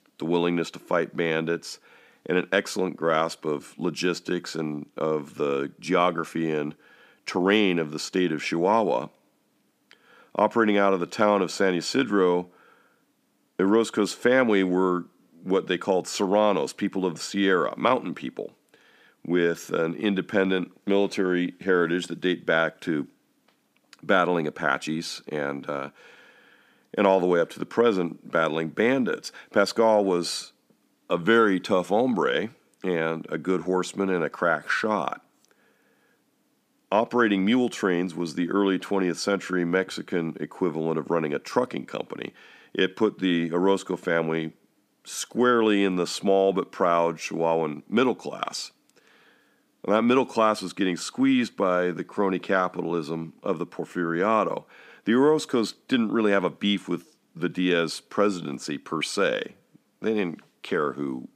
the willingness to fight bandits, and an excellent grasp of logistics and of the geography and terrain of the state of Chihuahua. Operating out of the town of San Isidro, Orozco's family were what they called Serranos, people of the Sierra, mountain people, with an independent military heritage that date back to Battling Apaches and, uh, and all the way up to the present, battling bandits. Pascal was a very tough hombre and a good horseman and a crack shot. Operating mule trains was the early 20th century Mexican equivalent of running a trucking company. It put the Orozco family squarely in the small but proud Chihuahuan middle class. Well, that middle class was getting squeezed by the crony capitalism of the Porfiriato. The Orozco's didn't really have a beef with the Diaz presidency per se. They didn't care who